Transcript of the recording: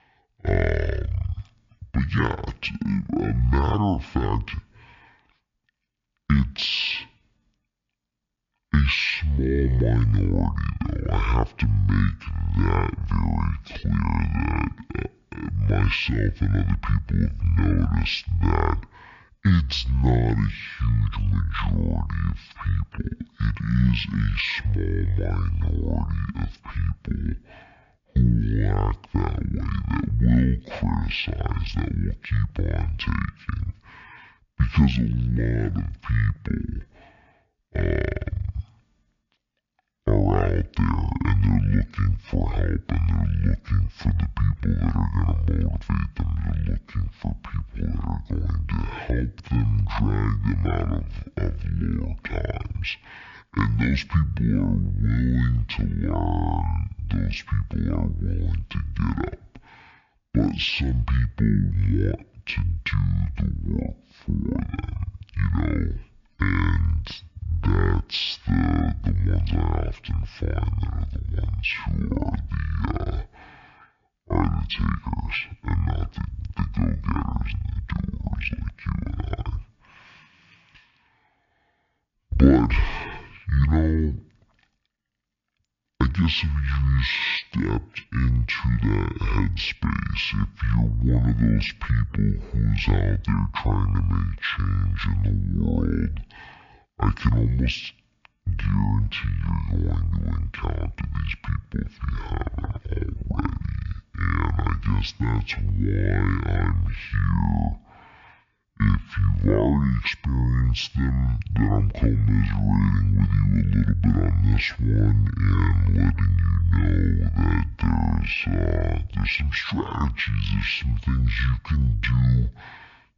but yeah, t- a matter of fact, it's a small minority, though. I have to make that very clear that uh, myself and other people have noticed that it's not a huge majority of people, it is a small minority of people who will act that way that will criticize that will keep on taking because a lot of people um, are out there and they're looking for help and they're looking for the people that are going to motivate them they're looking for people that are going to help them drag them out of, of lower times and those people are willing to learn those people are willing to get up but some people want to do the work for them you know and that's the the ones i often find that are the ones who are the uh, are the takers and not the the go-getters and the doers like you and i but you know i guess if you stepped into that headspace if you're one of those people who's out there trying to make change in the world i can almost guarantee you're going to encounter these people if you haven't already and i guess that's why i'm here if you've already experienced them then i'm commiserating with you a little bit on this one and letting you know that there's uh there's some strategies there's some things you can do